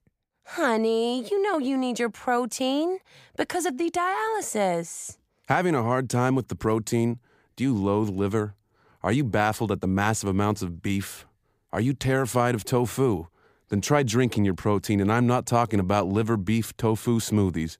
Honey, you know you need your protein because of the dialysis. Having a hard time with the protein? Do you loathe liver? Are you baffled at the massive amounts of beef? Are you terrified of tofu? Then try drinking your protein, and I'm not talking about liver beef tofu smoothies.